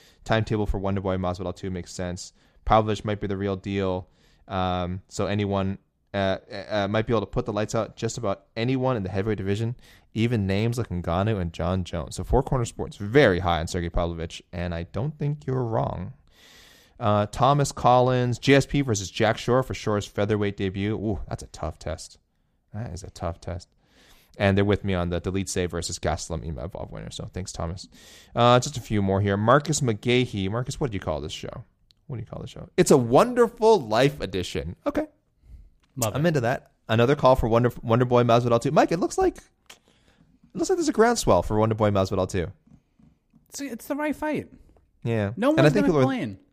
timetable for Wonderboy, Masvidal 2 makes sense. Pavlovich might be the real deal. Um, so anyone uh, uh, might be able to put the lights out just about anyone in the heavyweight division, even names like Nganu and John Jones. So Four Corner Sports, very high on Sergei Pavlovich. And I don't think you're wrong. Uh, Thomas Collins JSP versus Jack Shore for Shore's featherweight debut ooh that's a tough test that is a tough test and they're with me on the delete save versus Gastelum email winner so thanks Thomas uh, just a few more here Marcus McGahee Marcus what do you call this show what do you call this show it's a wonderful life edition okay love it I'm into that another call for Wonder Wonderboy Masvidal too. Mike it looks like it looks like there's a groundswell for Wonderboy Masvidal 2 see it's, it's the right fight yeah no one's and I think to play